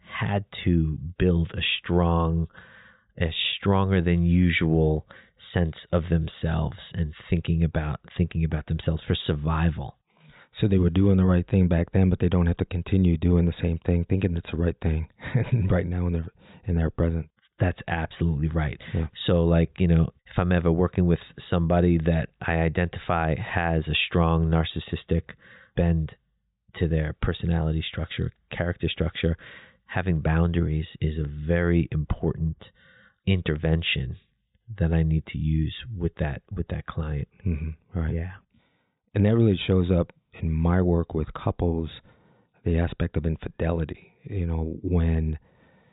had to build a strong a stronger than usual sense of themselves and thinking about, thinking about themselves for survival so they were doing the right thing back then but they don't have to continue doing the same thing thinking it's the right thing right now in their in their present that's absolutely right yeah. so like you know if i'm ever working with somebody that i identify has a strong narcissistic bend to their personality structure character structure having boundaries is a very important intervention that i need to use with that with that client mm-hmm. All right yeah and that really shows up in my work with couples the aspect of infidelity you know when